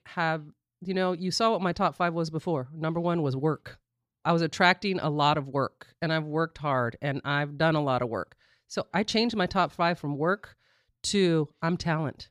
have, you know, you saw what my top five was before. Number one was work. I was attracting a lot of work and I've worked hard and I've done a lot of work. So I changed my top five from work to I'm talent.